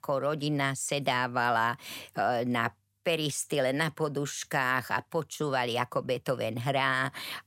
rodina sedávala na peristyle na poduškách a počúvali, ako Beethoven hrá